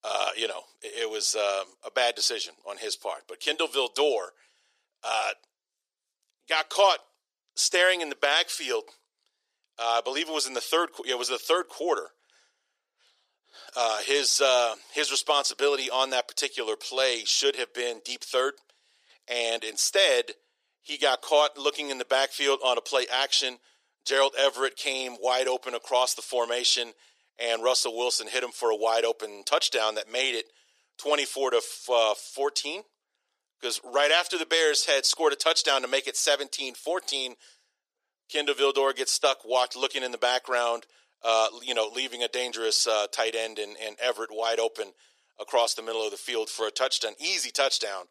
you know it, it was um, a bad decision on his part. But Kendallville door uh, got caught staring in the backfield. Uh, I believe it was in the third. It was the third quarter. Uh, his, uh, his responsibility on that particular play should have been deep third, and instead. He got caught looking in the backfield on a play action. Gerald Everett came wide open across the formation, and Russell Wilson hit him for a wide-open touchdown that made it 24-14. to Because right after the Bears had scored a touchdown to make it 17-14, Kendall Vildor gets stuck, walked looking in the background, uh, you know, leaving a dangerous uh, tight end, and, and Everett wide open across the middle of the field for a touchdown, easy touchdown